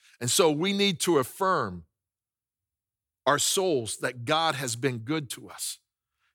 And so we need to affirm our souls that God has been good to us.